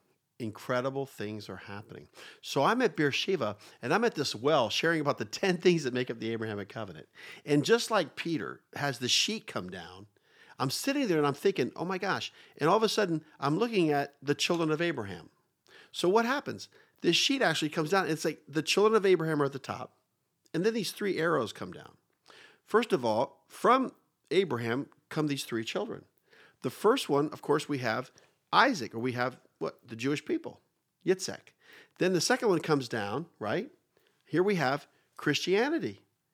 Incredible things are happening. So I'm at Beersheba and I'm at this well sharing about the 10 things that make up the Abrahamic covenant. And just like Peter has the sheet come down, I'm sitting there and I'm thinking, oh my gosh. And all of a sudden, I'm looking at the children of Abraham. So what happens? This sheet actually comes down. And it's like the children of Abraham are at the top. And then these three arrows come down. First of all, from Abraham come these three children. The first one, of course, we have Isaac or we have what? The Jewish people, Yitzhak. Then the second one comes down, right? Here we have Christianity.